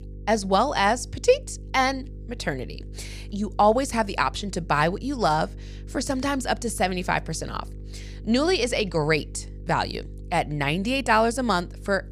As well as petite and maternity. You always have the option to buy what you love for sometimes up to 75% off. Newly is a great value. At $98 a month for